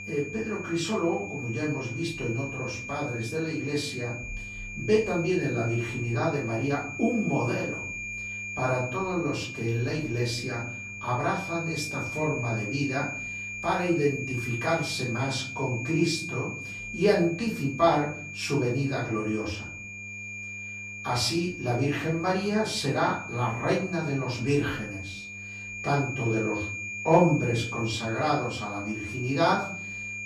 Eh, Pedro Crisólogo, como ya hemos visto en otros padres de la Iglesia, Ve también en la Virginidad de María un modelo para todos los que en la Iglesia abrazan esta forma de vida para identificarse más con Cristo y anticipar su venida gloriosa. Así la Virgen María será la Reina de los Vírgenes, tanto de los hombres consagrados a la Virginidad